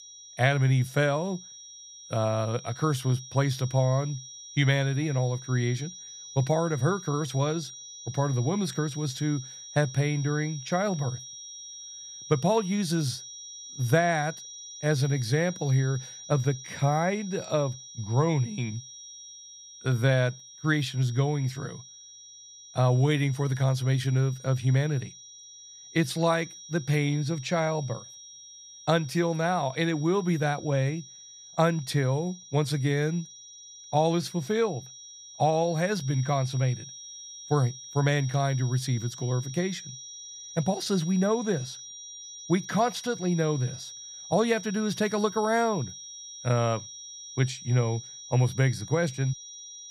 Adam and Eve fell, uh, a curse was placed upon humanity and all of creation. Well, part of her curse was, or part of the woman's curse, was to have pain during childbirth. But Paul uses that as an example here of the kind of groaning that creation is going through, uh, waiting for the consummation of, of humanity. It's like the pains of childbirth until now, and it will be that way until once again, all is fulfilled. All has been consummated for, for mankind to receive its glorification. And Paul says, we know this. We constantly know this. All you have to do is take a look around, uh, which you know, almost begs the question.